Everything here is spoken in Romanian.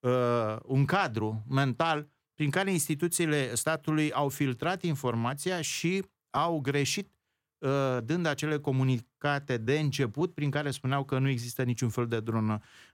uh, un cadru mental prin care instituțiile statului au filtrat informația și au greșit. Dând acele comunicate de început prin care spuneau că nu există niciun fel de dronă